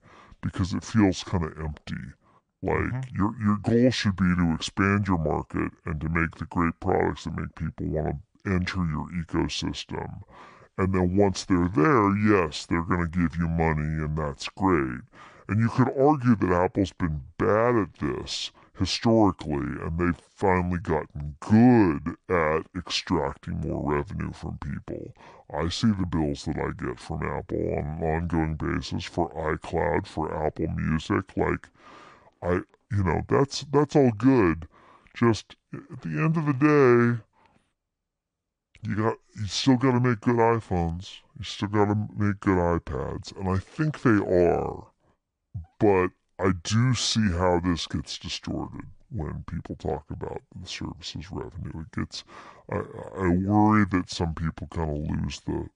because it feels kind of empty like mm-hmm. your, your goal should be to expand your market and to make the great products that make people want to enter your ecosystem and then once they're there yes they're going to give you money and that's great and you could argue that apple's been bad at this historically and they've finally gotten good at extracting more revenue from people i see the bills that i get from apple on an ongoing basis for icloud for apple music like i you know that's, that's all good just at the end of the day you got you still got to make good iphones you still got to make good ipads and i think they are but I do see how this gets distorted when people talk about the services revenue. It gets I, I worry that some people kinda lose